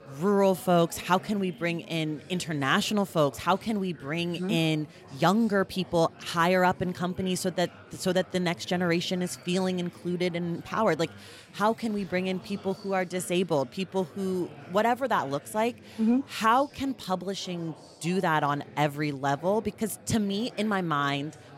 rural folks how can we bring in international folks how can we bring mm-hmm. in younger people higher up in companies so that so that the next generation is feeling included and empowered like how can we bring in people who are disabled people who whatever that looks like mm-hmm. how can publishing do that on every level because to me in my mind